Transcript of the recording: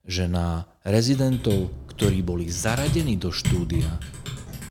že na rezidentov, ktorí boli zaradení do štúdia